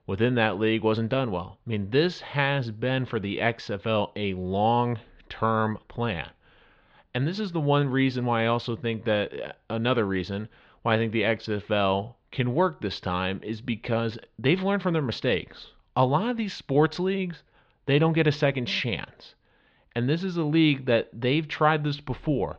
within that league wasn't done well. I mean, this has been for the XFL a long term plan. And this is the one reason why I also think that another reason why I think the XFL can work this time is because they've learned from their mistakes. A lot of these sports leagues. They don't get a second chance. And this is a league that they've tried this before.